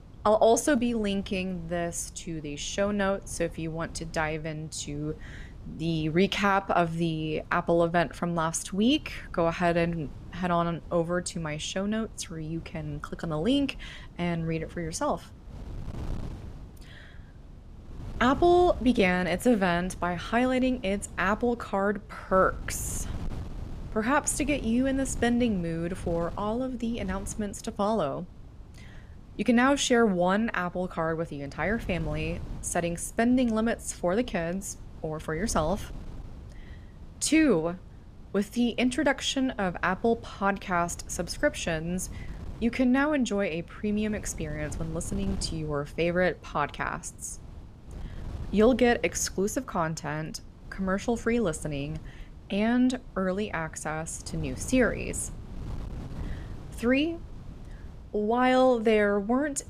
I'll also be linking this to the show notes. So if you want to dive into the recap of the Apple event from last week, go ahead and Head on over to my show notes where you can click on the link and read it for yourself. Apple began its event by highlighting its Apple Card perks, perhaps to get you in the spending mood for all of the announcements to follow. You can now share one Apple Card with the entire family, setting spending limits for the kids or for yourself. Two, with the introduction of Apple Podcast subscriptions, you can now enjoy a premium experience when listening to your favorite podcasts. You'll get exclusive content, commercial free listening, and early access to new series. Three, while there weren't